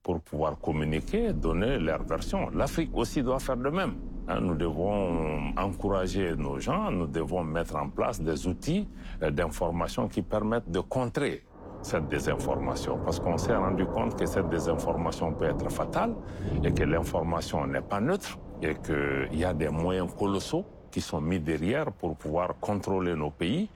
pour pouvoir communiquer, donner leur version. L'Afrique aussi doit faire de même. Hein, nous devons encourager nos gens, nous devons mettre en place des outils euh, d'information qui permettent de contrer cette désinformation, parce qu'on s'est rendu compte que cette désinformation peut être fatale et que l'information n'est pas neutre et qu'il y a des moyens colossaux qui sont mis derrière pour pouvoir contrôler nos pays,